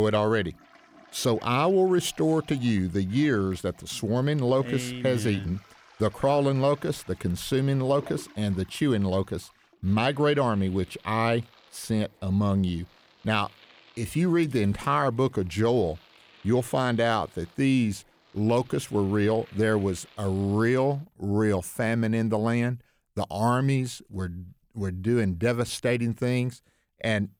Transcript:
it already. so i will restore to you the years that the swarming locust Amen. has eaten the crawling locust the consuming locust and the chewing locust my great army which i sent among you now if you read the entire book of joel you'll find out that these locusts were real there was a real real famine in the land the armies were were doing devastating things and